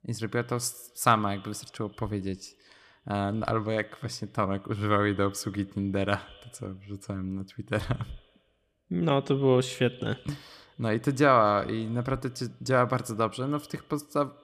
i zrobiła to sama, jakby wystarczyło powiedzieć. No, albo jak właśnie Tomek używał jej do obsługi Tindera, to co wrzucałem na Twittera. No, to było świetne. No i to działa i naprawdę działa bardzo dobrze. No w tych podsta-